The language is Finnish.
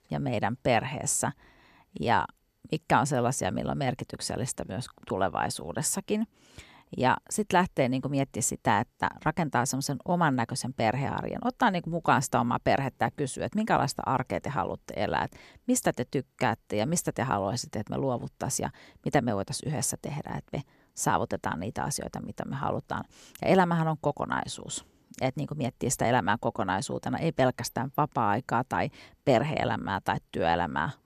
ja meidän perheessä ja mikä on sellaisia, millä on merkityksellistä myös tulevaisuudessakin. Ja sit lähtee niin miettiä sitä, että rakentaa oman näköisen perhearjen. Ottaa niin mukaan sitä omaa perhettä ja kysyä, että minkälaista arkea te haluatte elää, että mistä te tykkäätte ja mistä te haluaisitte, että me luovuttaisiin ja mitä me voitaisiin yhdessä tehdä, että me saavutetaan niitä asioita, mitä me halutaan. Ja elämähän on kokonaisuus. Että niin miettiä sitä elämää kokonaisuutena, ei pelkästään vapaa-aikaa tai perhe-elämää tai työelämää,